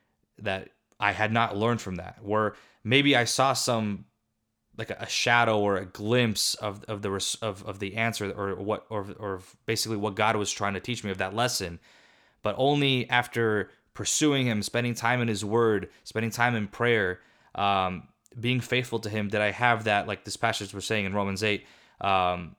that i had not learned from that where maybe i saw some like a, a shadow or a glimpse of of the rest of, of the answer or what or, or basically what god was trying to teach me of that lesson but only after pursuing him spending time in his word spending time in prayer um being faithful to him, did I have that like this passage we're saying in Romans eight, um,